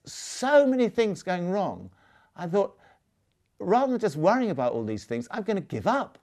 so many things going wrong. I thought Rather than just worrying about all these things, I'm going to give up.